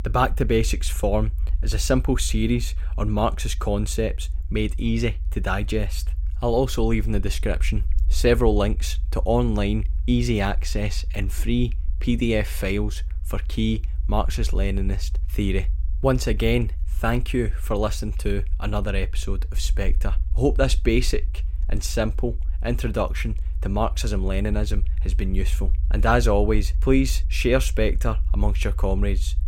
The Back to Basics form is a simple series on Marxist concepts made easy to digest. I'll also leave in the description several links to online easy access and free PDF files for key Marxist Leninist theory. Once again, thank you for listening to another episode of Spectre. I hope this basic and simple introduction. The Marxism Leninism has been useful. And as always, please share Spectre amongst your comrades.